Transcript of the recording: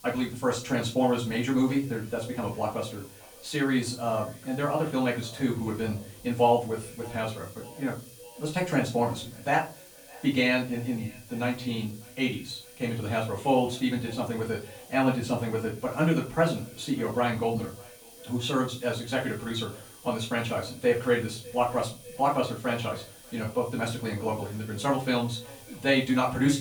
i believe the first transformers major movie there, that's become a blockbuster series uh, and there are other filmmakers too who have been involved with, with hasbro but you know let's take transformers that began in, in the 1980s came into the hasbro fold steven did something with it alan did something with it but under the present ceo brian goldner who serves as executive producer on this franchise they have created this blockbuster, blockbuster franchise you know both domestically and globally and there have been several films they do not produce